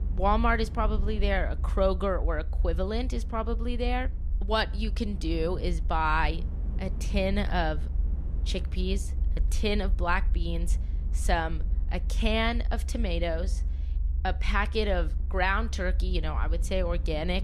Walmart is probably there a Kroger or equivalent is probably there what you can do is buy a tin of chickpeas a tin of black beans some a can of tomatoes a packet of ground turkey you know i would say